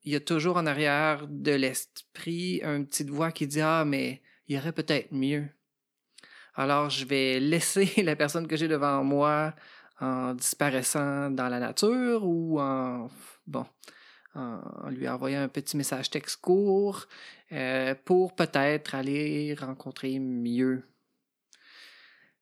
il y a toujours en arrière de l'esprit une petite voix qui dit ah mais il y aurait peut-être mieux alors je vais laisser la personne que j'ai devant moi en disparaissant dans la nature ou en bon en lui envoyant un petit message texte court euh, pour peut-être aller rencontrer mieux